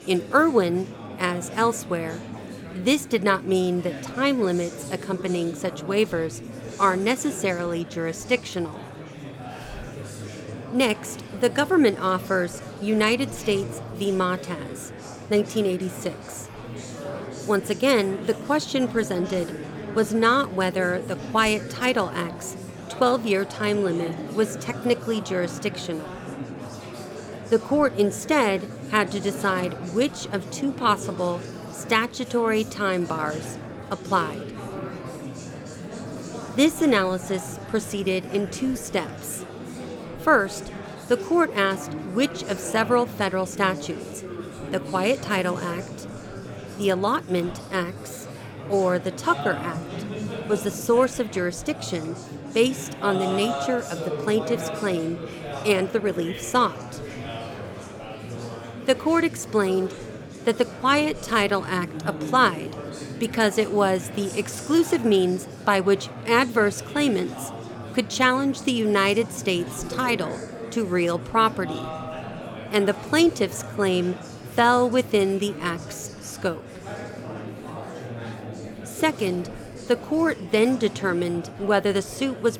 in irwin as elsewhere this did not mean that time limits accompanying such waivers are necessarily jurisdictional next the government offers united states v matas 1986 once again the question presented was not whether the quiet title acts 12 year time limit was technically jurisdictional the court instead had to decide which of two possible statutory time bars applied this analysis proceeded in two steps. First, the court asked which of several federal statutes, the Quiet Title Act, the Allotment Acts, or the Tucker Act, was the source of jurisdiction based on the nature of the plaintiff's claim and the relief sought. The court explained that the Quiet Title Act applied. Because it was the exclusive means by which adverse claimants could challenge the United States title to real property, and the plaintiff's claim fell within the Act's scope. Second, the Court then determined whether the suit was